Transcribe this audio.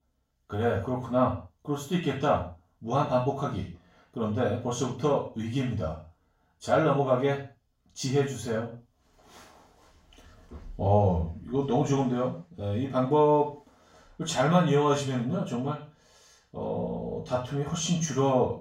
그래, 그렇구나. 그럴 수도 있겠다. 무한반복하기. 그런데 벌써부터 위기입니다. 잘 넘어가게 지해주세요. 어, 이거 너무 좋은데요. 예, 이 방법을 잘만 이용하시면요, 정말 어, 다툼이 훨씬